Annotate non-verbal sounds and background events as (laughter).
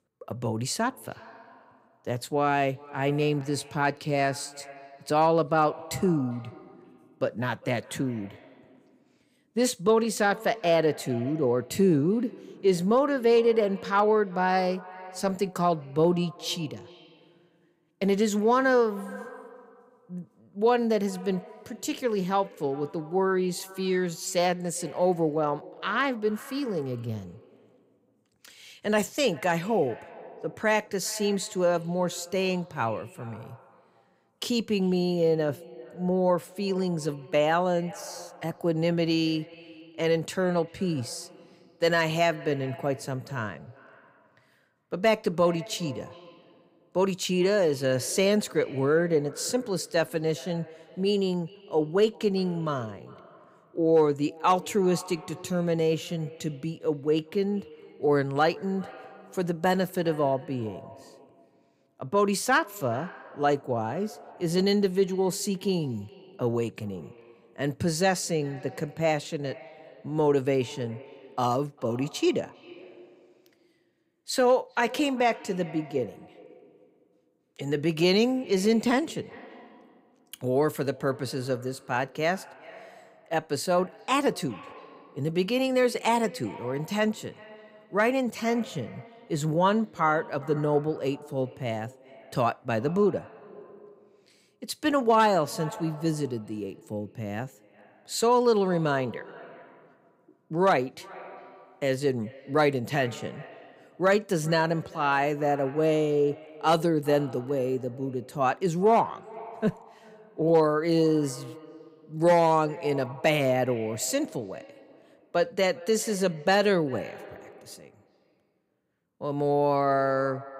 a bodhisattva. That's why I named this podcast, It's All About Tude, but Not That Tude. This bodhisattva attitude or Tude is motivated and powered by something called bodhicitta. And it is one of one that has been particularly helpful with the worries fears sadness and overwhelm i've been feeling again and i think i hope the practice seems to have more staying power for me keeping me in a f- more feelings of balance equanimity and internal peace than i have been in quite some time. but back to bodhicitta. Bodhicitta is a Sanskrit word in its simplest definition, meaning awakening mind, or the altruistic determination to be awakened or enlightened for the benefit of all beings. A bodhisattva, likewise, is an individual seeking awakening and possessing the compassionate motivation of bodhicitta. So I came back to the beginning. In the beginning is intention, or for the purposes of this podcast episode, attitude. In the beginning, there's attitude or intention. Right intention is one part of the Noble Eightfold Path taught by the Buddha. It's been a while since we visited the Eightfold Path, so a little reminder right, as in right intention, right does not imply that a way other than the way the buddha taught is wrong (laughs) or is wrong in a bad or sinful way but that this is a better way of practicing a more